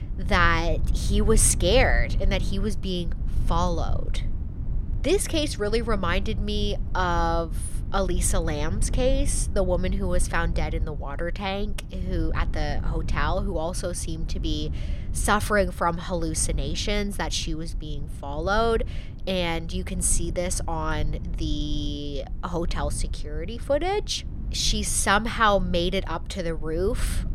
that he was scared and that he was being followed this case really reminded me of elisa lamb's case the woman who was found dead in the water tank who at the hotel who also seemed to be suffering from hallucinations that she was being followed and you can see this on the hotel security footage she somehow made it up to the roof